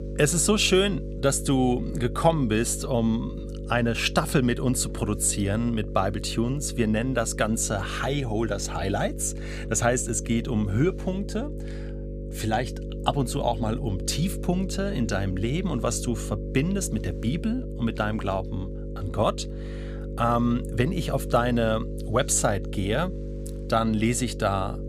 Es ist so schön, dass du gekommen bist, um eine Staffel mit uns zu produzieren mit Bible Tunes. Wir nennen das Ganze High Holders Highlights. Das heißt, es geht um Höhepunkte, vielleicht ab und zu auch mal um Tiefpunkte in deinem Leben und was du verbindest mit der Bibel und mit deinem Glauben an Gott. Ähm, wenn ich auf deine Website gehe, dann lese ich da: